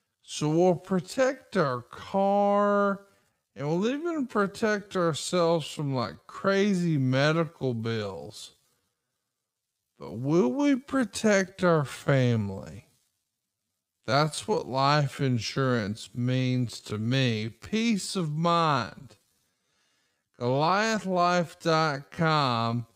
So we'll protect our car and we'll even protect ourselves from like crazy medical bills. But will we protect our family? That's what life insurance means to me peace of mind. Goliathlife.com